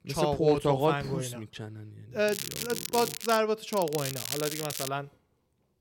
مثل پورتاقات پوش میکنن یعنی با ضربات چاقو اینا حالا دیگه مثلا